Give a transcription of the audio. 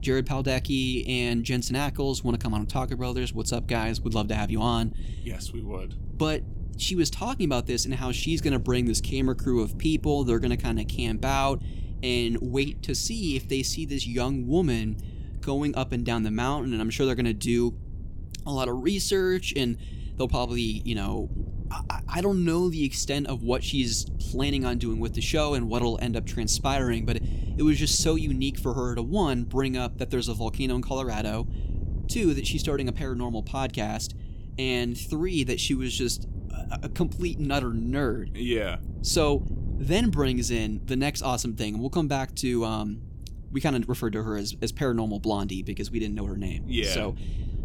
Jared Paldeki and Jensen Ackles want to come on Talker Brothers. What's up, guys? we Would love to have you on. Yes, we would. But she was talking about this and how she's going to bring this camera crew of people. They're going to kind of camp out and wait to see if they see this young woman going up and down the mountain. And I'm sure they're going to do a lot of research and they'll probably, you know. I don't know the extent of what she's planning on doing with the show and what'll end up transpiring, but it was just so unique for her to one bring up that there's a volcano in Colorado, two that she's starting a paranormal podcast, and three that she was just a complete nutter nerd. Yeah. So then brings in the next awesome thing, and we'll come back to. Um, we kind of referred to her as as paranormal Blondie because we didn't know her name. Yeah. So